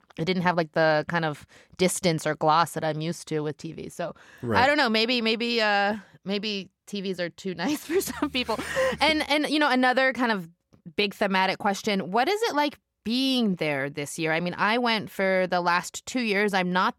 it didn't have like the kind of distance or gloss that i'm used to with tv so right. i don't know maybe maybe uh maybe tvs are too nice for some people and and you know another kind of big thematic question what is it like being there this year. I mean, I went for the last two years. I'm not